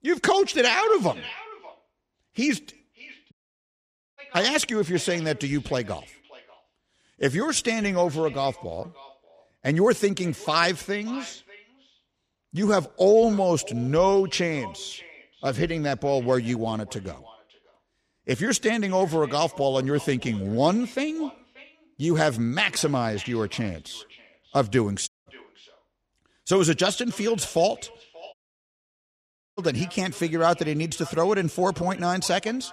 You've coached it out of him. He's, I ask you if you're saying that, do you play golf? If you're standing over a golf ball and you're thinking five things, you have almost no chance of hitting that ball where you want it to go. If you're standing over a golf ball and you're thinking one thing, you have maximized your chance of doing so. So is it Justin Fields' fault? downfield and he can't figure out that he needs to throw it in 4.9 seconds?